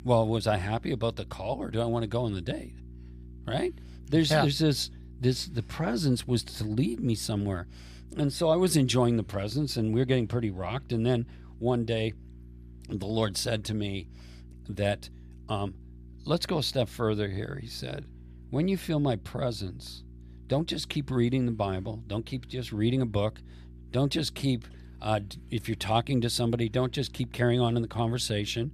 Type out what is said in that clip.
well was i happy about the call or do i want to go on the date right there's, yeah. there's this this the presence was to lead me somewhere and so i was enjoying the presence and we were getting pretty rocked and then one day the lord said to me that um let's go a step further here he said when you feel my presence don't just keep reading the Bible. Don't keep just reading a book. Don't just keep, uh, if you're talking to somebody, don't just keep carrying on in the conversation.